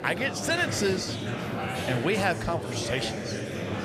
I get sentences, and we have conversations.